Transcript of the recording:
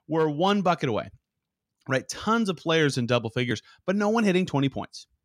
were one bucket away right tons of players in double figures but no one hitting 20 points